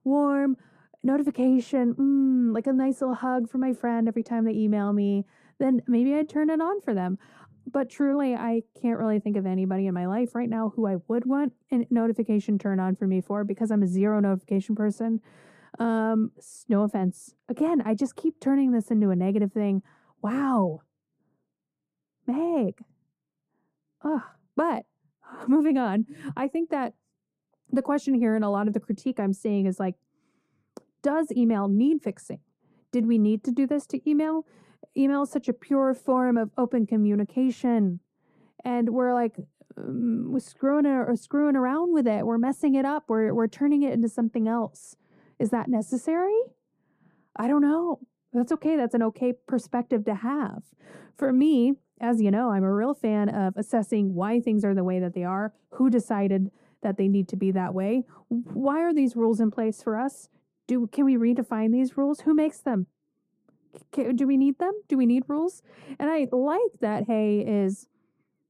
warm notification, mm, like a nice little hug from my friend every time they email me, then maybe I turn it on for them but truly i can't really think of anybody in my life right now who i would want a notification turn on for me for because i'm a zero notification person um, no offense again i just keep turning this into a negative thing wow meg ah but moving on i think that the question here and a lot of the critique i'm seeing is like does email need fixing did we need to do this to email Email is such a pure form of open communication. And we're like um, we're screwing or screwing around with it. We're messing it up. We're we're turning it into something else. Is that necessary? I don't know. That's okay. That's an okay perspective to have. For me, as you know, I'm a real fan of assessing why things are the way that they are, who decided that they need to be that way. Why are these rules in place for us? Do can we redefine these rules? Who makes them? Do we need them? Do we need rules? And I like that. Hey, is